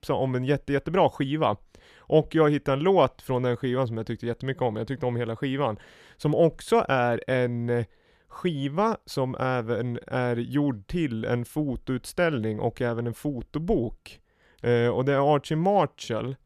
om en jätte, jättebra skiva Och jag hittade en låt från den skivan som jag tyckte jättemycket om Jag tyckte om hela skivan Som också är en skiva som även är gjord till en fotoutställning och även en fotobok Uh, och det är Archie Marshall